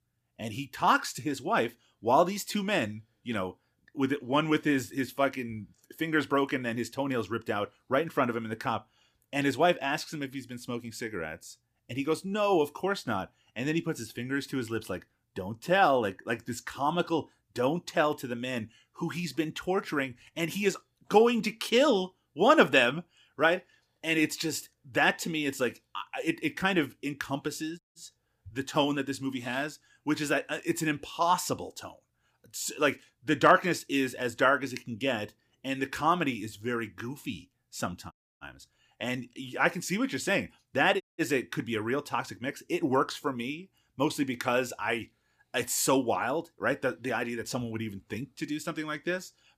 and he talks to his wife while these two men, you know, with one with his his fucking fingers broken and his toenails ripped out, right in front of him, in the cop. And his wife asks him if he's been smoking cigarettes, and he goes, "No, of course not." And then he puts his fingers to his lips, like, "Don't tell," like, like this comical. Don't tell to the men who he's been torturing, and he is going to kill one of them, right? And it's just that to me, it's like it, it kind of encompasses the tone that this movie has, which is that it's an impossible tone. It's like the darkness is as dark as it can get, and the comedy is very goofy sometimes. And I can see what you're saying. That is, it could be a real toxic mix. It works for me mostly because I it's so wild right the, the idea that someone would even think to do something like this